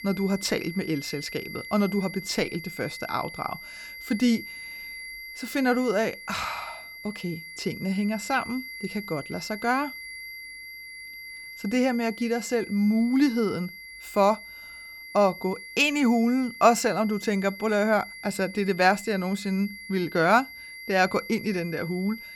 når du har talt med elselskabet, og når du har betalt det første afdrag. Fordi så finder du ud af, at okay, tingene hænger sammen, det kan godt lade sig gøre. Så det her med at give dig selv muligheden for at gå ind i hulen, og selvom du tænker, at altså, det er det værste, jeg nogensinde vil gøre, det er at gå ind i den der hule,